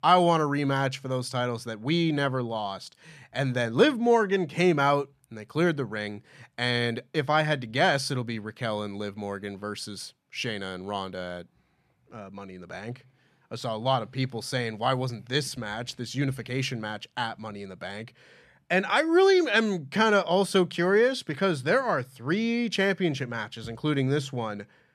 I want a rematch for those titles that we never lost. And then Liv Morgan came out, and they cleared the ring. And if I had to guess, it'll be Raquel and Liv Morgan versus Shayna and Rhonda at uh, Money in the Bank. I saw a lot of people saying, why wasn't this match, this unification match at Money in the Bank? And I really am kind of also curious because there are three championship matches, including this one,